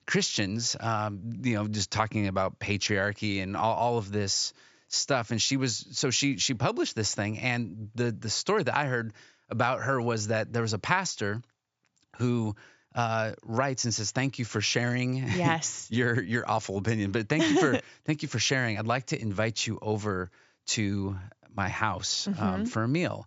Christians um, you know just talking about patriarchy and all, all of this stuff and she was so she she published this thing and the the story that I heard about her was that there was a pastor who, uh, writes and says, "Thank you for sharing yes. your your awful opinion, but thank you for thank you for sharing. I'd like to invite you over to my house mm-hmm. um, for a meal."